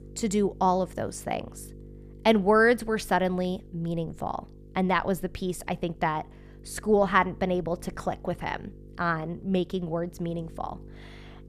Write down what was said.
to do all of those things. And words were suddenly meaningful. And that was the piece I think that school hadn't been able to click with him on making words meaningful.